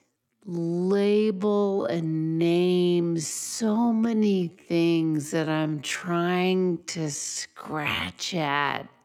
Label and name so many things that I'm trying to scratch at